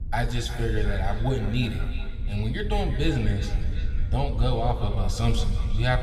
I just figured that I wouldn't need it. And when you're doing business don't go off of an assumption. You have